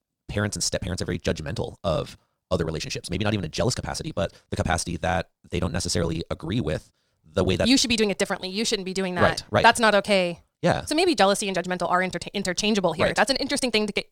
parents and step parents are very judgmental of other relationships. Maybe not even a jealous capacity, but the capacity that they don't necessarily agree with the way that you should be doing it differently. You shouldn't be doing that. Right, right. That's not okay. Yeah. So maybe jealousy and judgmental are inter- interchangeable here. Right. That's an interesting thing to get,